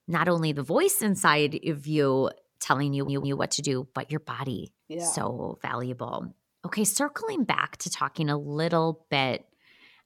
not only the voice inside of you telling you what to do but your body is yeah. so valuable okay circling back to talking a little bit